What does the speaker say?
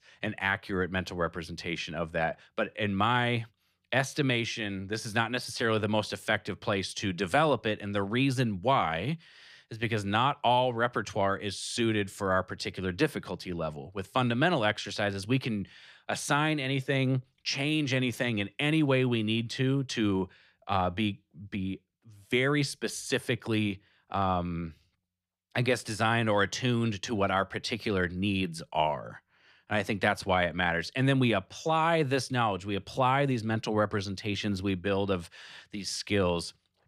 an accurate mental representation of that, but in my Estimation, this is not necessarily the most effective place to develop it. And the reason why is because not all repertoire is suited for our particular difficulty level. With fundamental exercises, we can assign anything, change anything in any way we need to, to uh, be, be very specifically, um, I guess, designed or attuned to what our particular needs are. And I think that's why it matters. And then we apply this knowledge, we apply these mental representations we build of these skills